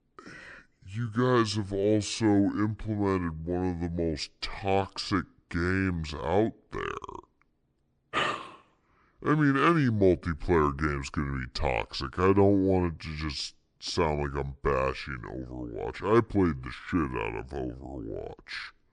you guys have also implemented one of the most toxic games out there. I mean, any multiplayer game is going to be toxic. I don't want it to just sound like I'm bashing Overwatch. I played the shit out of Overwatch.